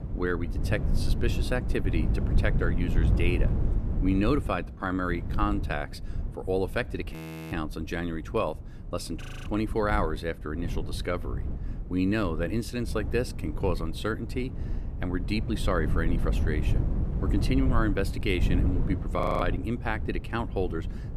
where we detected suspicious activity to protect our users' data. We notified the primary contacts for all affected accounts on January 12th, less than 24 hours after initial discovery. We know that incidents like this can cause uncertainty, and we're deeply sorry for any frustration. We're continuing our investigation and will be providing impacted account holders